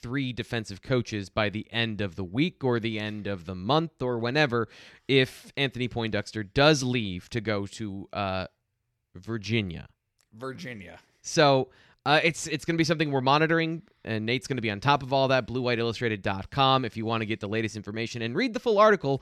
defensive coaches by the end of the week or the end of the month or whenever, if Anthony Poindexter does leave to go to uh, Virginia. Virginia. So uh, it's it's going to be something we're monitoring, and Nate's going to be on top of all that. bluewhiteillustrated.com If you want to get the latest information and read the full article